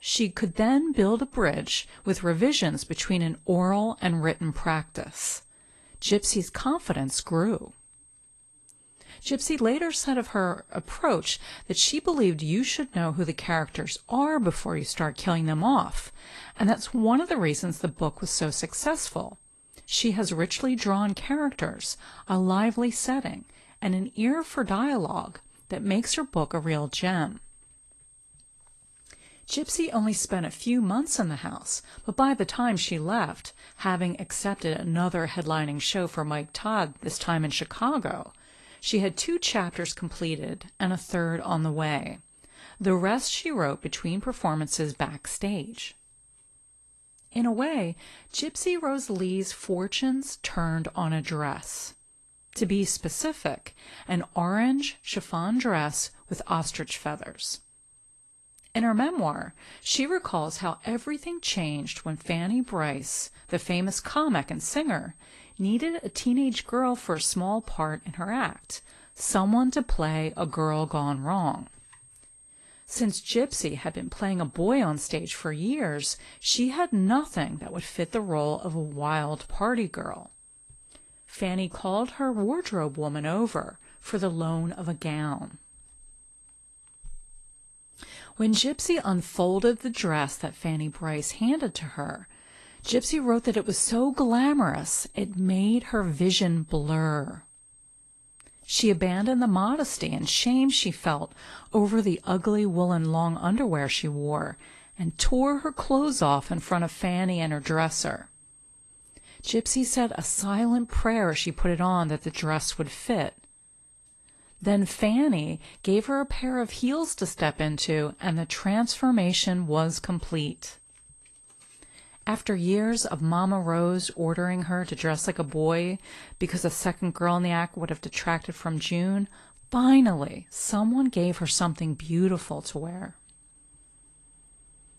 She could then build a bridge with revisions between an oral and written practice. Gypsy's confidence grew. Gypsy later said of her approach that she believed you should know who the characters are before you start killing them off, and that's one of the reasons the book was so successful. She has richly drawn characters, a lively setting, and an ear for dialogue that makes her book a real gem. Gypsy only spent a few months in the house, but by the time she left, having accepted another headlining show for Mike Todd, this time in Chicago, she had two chapters completed and a third on the way. The rest she wrote between performances backstage. In a way, Gypsy Rose Lee's fortunes turned on a dress. To be specific, an orange chiffon dress with ostrich feathers. In her memoir, she recalls how everything changed when Fanny Bryce, the famous comic and singer, needed a teenage girl for a small part in her act, someone to play a girl gone wrong. Since Gypsy had been playing a boy on stage for years, she had nothing that would fit the role of a wild party girl. Fanny called her wardrobe woman over for the loan of a gown. When Gypsy unfolded the dress that Fanny Bryce handed to her, Gypsy wrote that it was so glamorous it made her vision blur. She abandoned the modesty and shame she felt over the ugly woollen long underwear she wore and tore her clothes off in front of Fanny and her dresser. Gypsy said a silent prayer as she put it on that the dress would fit. Then Fanny gave her a pair of heels to step into, and the transformation was complete. After years of Mama Rose ordering her to dress like a boy because a second girl in the act would have detracted from June, finally someone gave her something beautiful to wear.